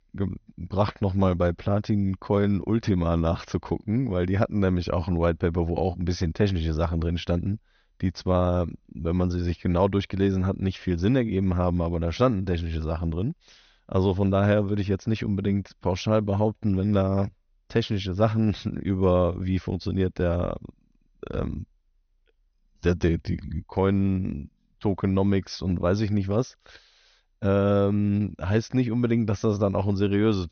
gebracht, nochmal bei Platin Coin Ultima nachzugucken, weil die hatten nämlich auch ein White Paper, wo auch ein bisschen technische Sachen drin standen die zwar, wenn man sie sich genau durchgelesen hat, nicht viel Sinn ergeben haben, aber da standen technische Sachen drin. Also von daher würde ich jetzt nicht unbedingt pauschal behaupten, wenn da technische Sachen über, wie funktioniert der, ähm, der, der, der Coin, Tokenomics und weiß ich nicht was, ähm, heißt nicht unbedingt, dass das dann auch ein seriöses